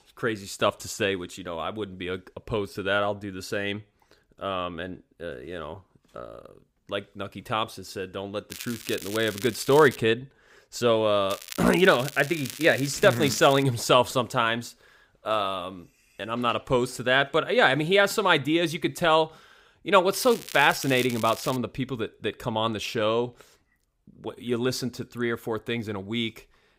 crazy stuff to say, which, you know, I wouldn't be opposed to that. I'll do the same. Um, and, uh, you know, uh, like Nucky Thompson said, don't let the truth get in the way of a good story, kid. So, uh, you know, I think, he, yeah, he's definitely mm-hmm. selling himself sometimes. Um, and I'm not opposed to that. But, yeah, I mean, he has some ideas. You could tell, you know, what's so fascinating about some of the people that, that come on the show. You listen to three or four things in a week,